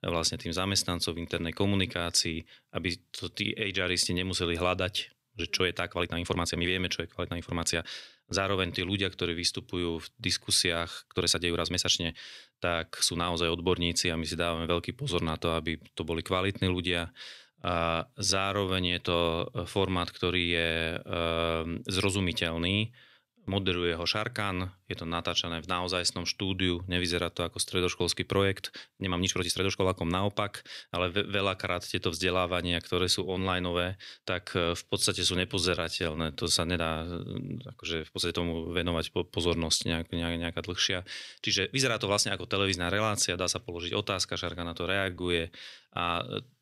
vlastne tým zamestnancom v internej komunikácii, aby to tí HRisti nemuseli hľadať, že čo je tá kvalitná informácia. My vieme, čo je kvalitná informácia. Zároveň tí ľudia, ktorí vystupujú v diskusiách, ktoré sa dejú raz mesačne, tak sú naozaj odborníci a my si dávame veľký pozor na to, aby to boli kvalitní ľudia. A zároveň je to formát, ktorý je zrozumiteľný moderuje ho Šarkán, je to natáčané v naozajstnom štúdiu, nevyzerá to ako stredoškolský projekt, nemám nič proti stredoškolákom, naopak, ale veľakrát tieto vzdelávania, ktoré sú onlineové, tak v podstate sú nepozerateľné, to sa nedá, takže v podstate tomu venovať pozornosť nejak, nejaká dlhšia. Čiže vyzerá to vlastne ako televízna relácia, dá sa položiť otázka, Šarkan na to reaguje. A